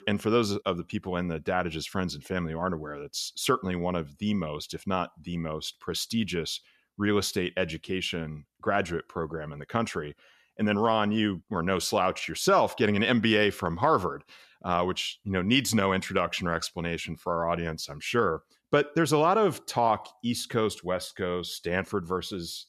And for those of the people in the Dadages' friends and family who aren't aware, that's certainly one of the most, if not the most prestigious, real estate education graduate program in the country. And then Ron, you were no slouch yourself, getting an MBA from Harvard, uh, which you know needs no introduction or explanation for our audience, I'm sure. But there's a lot of talk East Coast, West Coast, Stanford versus